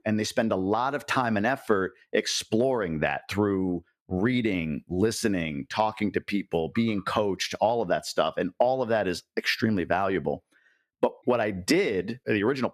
And they spend a lot of time and effort exploring that through reading, listening, talking to people, being coached, all of that stuff. And all of that is extremely valuable. But what I did, the